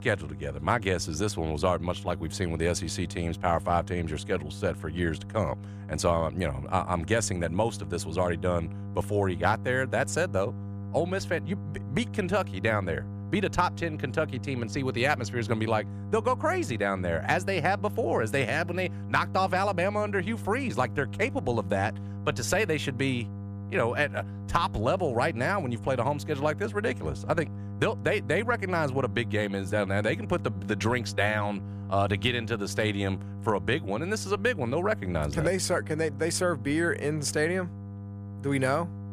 together. My guess is this one was already much like we've seen with the SEC teams, Power Five teams. Your schedule's set for years to come, and so you know I'm guessing that most of this was already done before he got there. That said, though, Ole Miss fan, you beat Kentucky down there be the top 10 Kentucky team and see what the atmosphere is going to be like they'll go crazy down there as they have before as they have when they knocked off Alabama under Hugh Freeze. like they're capable of that but to say they should be you know at a top level right now when you've played a home schedule like this ridiculous I think they'll they, they recognize what a big game is down there they can put the, the drinks down uh, to get into the stadium for a big one and this is a big one they'll recognize can that. can they serve, can they they serve beer in the stadium Do we know?